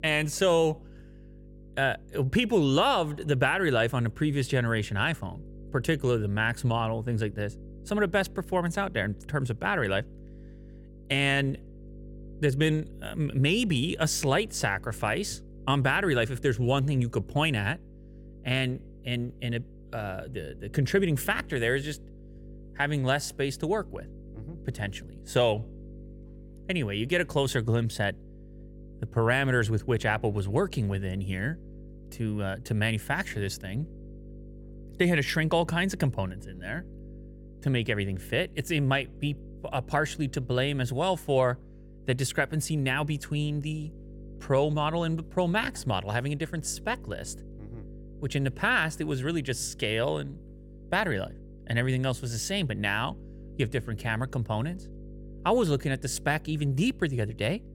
And so uh, people loved the battery life on a previous generation iPhone, particularly the Max model, things like this. Some of the best performance out there in terms of battery life. And there's been um, maybe a slight sacrifice on battery life if there's one thing you could point at. And and uh, the, the contributing factor there is just having less space to work with, mm-hmm. potentially. So, anyway, you get a closer glimpse at the parameters with which Apple was working within here to uh, to manufacture this thing. They had to shrink all kinds of components in there. To make everything fit, It's it might be uh, partially to blame as well for the discrepancy now between the Pro model and the Pro Max model having a different spec list. Mm-hmm. Which in the past it was really just scale and battery life, and everything else was the same. But now you have different camera components. I was looking at the spec even deeper the other day.